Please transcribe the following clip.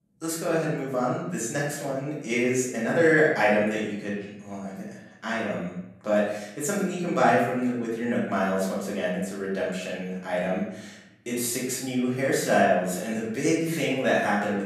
let's go ahead and move on this next one is another item that you could well I could, item but it's something you can buy from the, with your nook miles once again it's a redemption item it's six new hairstyles and the big thing that happened